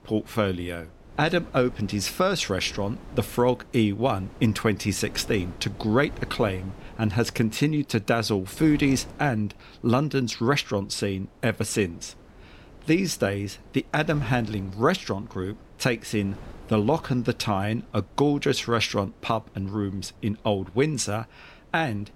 portfolio. Adam opened his first restaurant, The Frog E1, in 2016 to great acclaim and has continued to dazzle foodies and London's restaurant scene ever since. These days, the Adam Handling Restaurant Group takes in The Lock and the Tyne, a gorgeous restaurant, pub, and rooms in Old Windsor, and